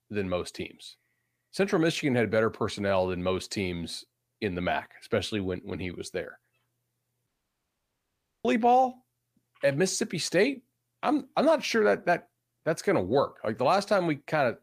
than most teams. Central Michigan had better personnel than most teams in the MAC, especially when, when he was there. bully ball at Mississippi State? I'm I'm not sure that that. That's going to work. Like the last time we kind of